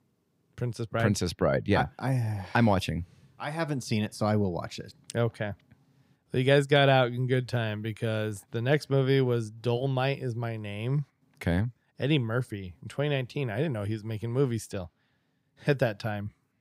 Princess Bride. Princess Bride. Yeah. I am watching. I haven't seen it so I will watch it. Okay. So you guys got out in good time because the next movie was Dolmite is my name. Okay. Eddie Murphy in 2019. I didn't know he was making movies still at that time.